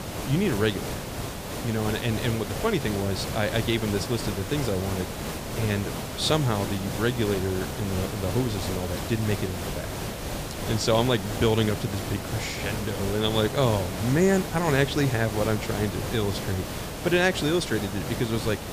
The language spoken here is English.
you need a regulator you know and and, and what the funny thing was I, I gave him this list of the things I wanted, and somehow the regulator and the and the hoses and all that didn't make it into the bag. And so I'm like building up to this big crescendo, and I'm like, "Oh man, I don't actually have what I'm trying to illustrate, but it actually illustrated it because it was like,